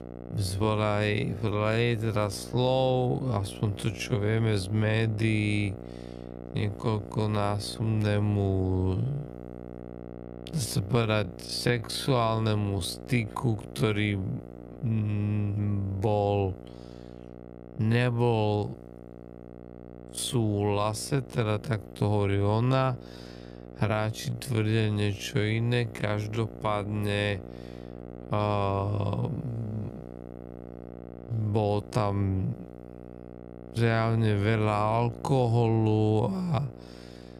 zvolaj, teda slov, aspoň to, čo vieme z médií, niekoľko násumnému dá sa povedať, sexuálnemu styku, ktorý bol nebol v súhlase, teda tak to hovorí ona, hráči tvrdia niečo iné, každopádne uh, bol tam veľa alkoholu a